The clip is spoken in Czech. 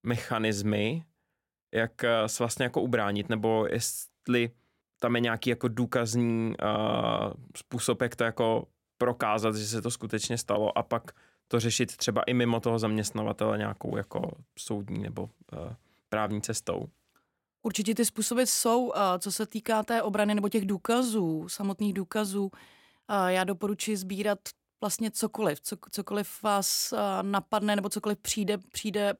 Mechanizmy, jak se vlastně jako ubránit, nebo jestli tam je nějaký jako důkazní způsob, jak to jako prokázat, že se to skutečně stalo, a pak to řešit třeba i mimo toho zaměstnavatele nějakou jako soudní nebo právní cestou. Určitě ty způsoby jsou, a co se týká té obrany nebo těch důkazů, samotných důkazů, já doporučuji sbírat. Vlastně cokoliv, cokoliv vás napadne nebo cokoliv přijde, přijde